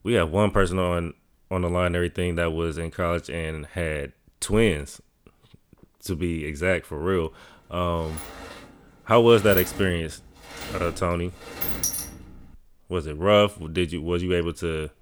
we have one person on on the line everything that was in college and had twins to be exact for real um how was that experience uh tony was it rough did you was you able to